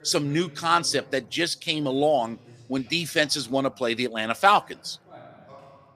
some new concept that just came along when defenses want to play the Atlanta Falcons.